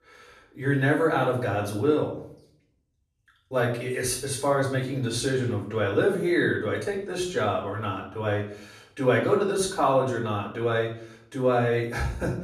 You're never out of God's will. Like as far as making a decision of, do I live here? Do I take this job or not? Do I do I go to this college or not? Do I do I